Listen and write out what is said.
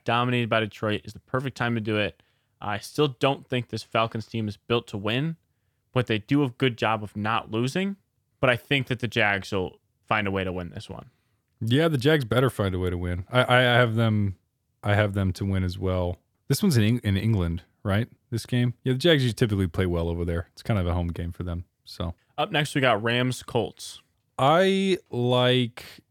dominated by Detroit. is the perfect time to do it. I still don't think this Falcons team is built to win, but they do a good job of not losing. But I think that the Jags will find a way to win this one. Yeah, the Jags better find a way to win. I I have them. I have them to win as well. This one's in Eng- in England, right? This game. Yeah, the Jags usually typically play well over there. It's kind of a home game for them. So Up next we got Rams, Colts. I like